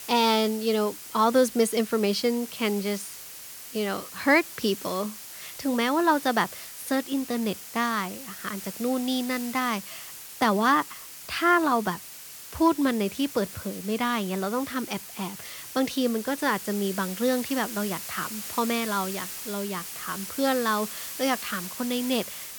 And, you know, all those misinformation can just, you know, hurt people. ถึงแม้ว่าเราจะแบบ search internet ได้,แต่ว่าถ้าเราแบบพูดมันในที่เปิดเผยไม่ได้เงี้ยเราต้องทำแอบแอบบางทีมันก็จะอาจจะมีบางเรื่องที่แบบเราอยากถามพ่อแม่เราอยากเราอยากถามเพื่อนเราเราอยากถามคนในเน